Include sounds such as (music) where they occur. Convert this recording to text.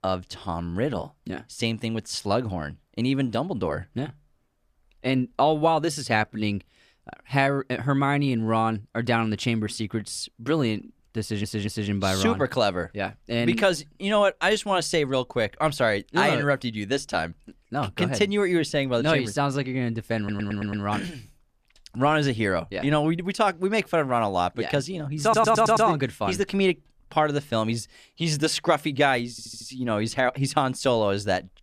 of Tom Riddle. Yeah. Same thing with Slughorn and even Dumbledore. Yeah. And all while this is happening, Her- Hermione and Ron are down in the Chamber of Secrets. Brilliant decision by Ron. Super clever. Yeah. And because you know what, I just want to say real quick. Oh, I'm sorry, no. I interrupted you this time. No. Go Continue ahead. what you were saying about the. No, chambers. it sounds like you're going to defend Ron. (clears throat) Ron is a hero. Yeah. You know, we, we talk we make fun of Ron a lot because yeah. you know he's the, all good fun. He's the comedic. Part of the film, he's he's the scruffy guy. He's you know he's he's Han Solo. Is that